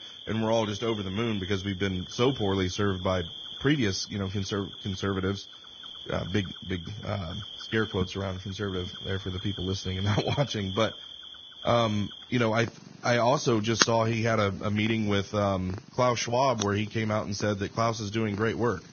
and we're all just over the moon because we've been so poorly served by previous you know conservative conservatives. Uh, big big uh, scare quotes around conservative there for the people listening and not watching. But um, you know I i also just saw he had a, a meeting with um, klaus schwab where he came out and said that klaus is doing great work